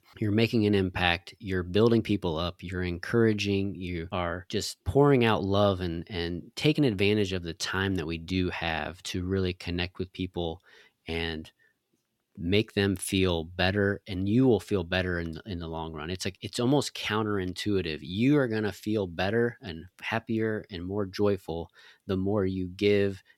you're making an impact, you're building people up, you're encouraging, you are just pouring out love and and taking advantage of the time that we do have to really connect with people and make them feel better and you will feel better in in the long run. It's like it's almost counterintuitive. You are going to feel better and happier and more joyful the more you give